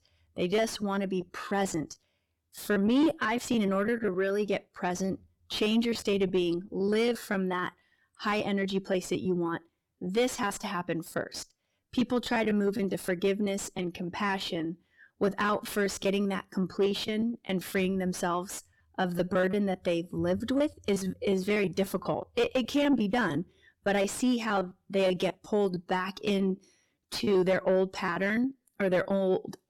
They just want to be present. For me, I've seen in order to really get present, change your state of being, live from that high energy place that you want, this has to happen first. People try to move into forgiveness and compassion without first getting that completion and freeing themselves of the burden that they've lived with is, is very difficult it, it can be done but i see how they get pulled back in to their old pattern or their old